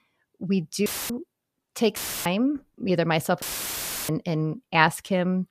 we do Take time, either myself and, and ask him,